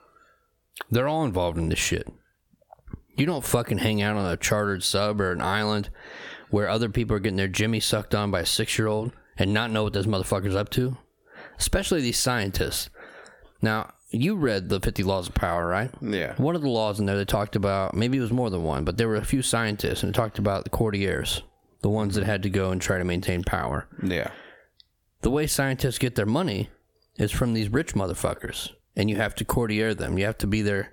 they're all involved in this shit you don't fucking hang out on a chartered sub or an island where other people are getting their jimmy sucked on by a six year old and not know what this motherfucker's up to especially these scientists now you read the 50 laws of power, right? Yeah. One of the laws in there, they talked about maybe it was more than one, but there were a few scientists and it talked about the courtiers, the ones mm-hmm. that had to go and try to maintain power. Yeah. The way scientists get their money is from these rich motherfuckers and you have to courtier them. You have to be there